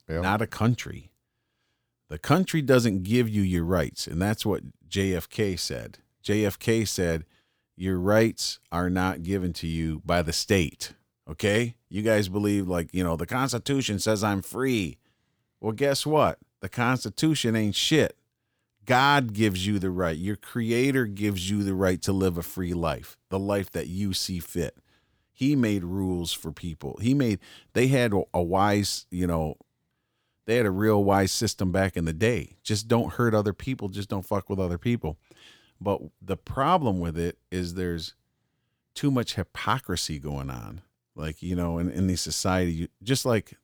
yep. not a country. The country doesn't give you your rights. And that's what JFK said. JFK said, Your rights are not given to you by the state. Okay? You guys believe, like, you know, the Constitution says I'm free. Well, guess what? The Constitution ain't shit. God gives you the right, your creator gives you the right to live a free life, the life that you see fit he made rules for people. He made they had a wise, you know, they had a real wise system back in the day. Just don't hurt other people, just don't fuck with other people. But the problem with it is there's too much hypocrisy going on. Like, you know, in in the society, you, just like